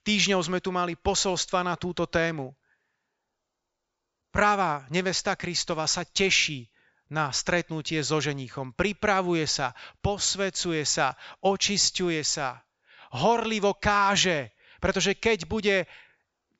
týždňov sme tu mali posolstva na túto tému. Pravá nevesta Kristova sa teší na stretnutie so ženichom. Pripravuje sa, posvecuje sa, očistuje sa. Horlivo káže, pretože keď bude